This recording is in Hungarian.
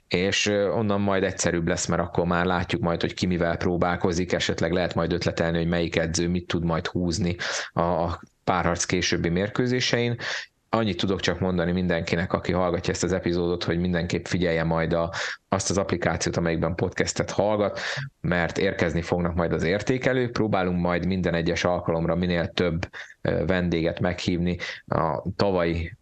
és onnan majd egyszerűbb lesz, mert akkor már látjuk majd, hogy ki mivel próbálkozik, esetleg lehet majd ötletelni, hogy melyik edző mit tud majd húzni a párharc későbbi mérkőzésein annyit tudok csak mondani mindenkinek, aki hallgatja ezt az epizódot, hogy mindenképp figyelje majd a, azt az applikációt, amelyikben podcastet hallgat, mert érkezni fognak majd az értékelők, próbálunk majd minden egyes alkalomra minél több vendéget meghívni. A tavalyi